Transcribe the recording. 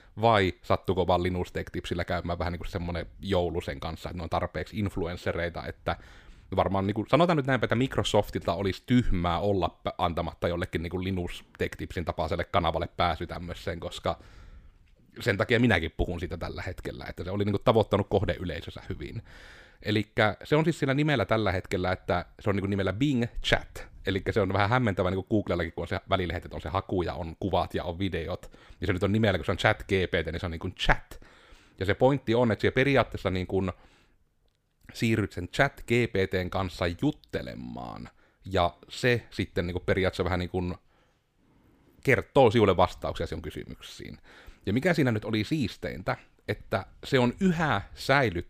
vai sattuko vaan linux Tech tipsillä käymään vähän niin semmoinen joulu sen kanssa, että ne on tarpeeksi influenssereita, että varmaan, niinku, sanotaan nyt näinpä, että Microsoftilta olisi tyhmää olla antamatta jollekin niinku linux Tech tipsin tapaiselle kanavalle pääsy tämmöiseen, koska sen takia minäkin puhun sitä tällä hetkellä, että se oli niinku tavoittanut kohdeyleisössä hyvin. Eli se on siis sillä nimellä tällä hetkellä, että se on nimellä Bing Chat. Eli se on vähän hämmentävä, niin kuin Googlellakin, kun on se välilehdet, on se haku ja on kuvat ja on videot. Ja se nyt on nimellä, kun se on Chat GPT, niin se on niin kuin Chat. Ja se pointti on, että se periaatteessa niin siirryt sen Chat GPTn kanssa juttelemaan. Ja se sitten niin kuin periaatteessa vähän niin kuin kertoo sinulle vastauksia siihen kysymyksiin. Ja mikä siinä nyt oli siisteintä, että se on yhä